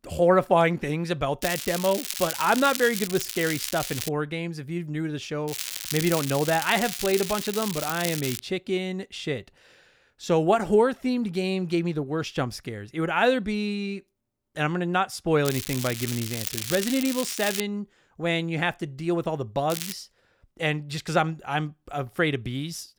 horrifying things about that demo, but I'm not very good with scary stuff in horror games. If you're new to the show, maybe you don't know that. I have played a bunch of them, but I am a chicken shit. So, what horror-themed game gave me the worst jump scares? It would either be, and I'm going to not spoil anything by giving these answers. Resident Evil Seven, when you have to deal with all the bugs, and just because I'm I'm afraid of bees,